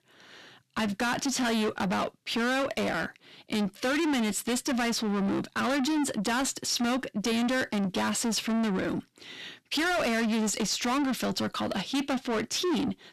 I've got to tell you about Puro Air. In 30 minutes, this device will remove allergens, dust, smoke, dander, and gases from the room. Puro Air uses a stronger filter called a HEPA 14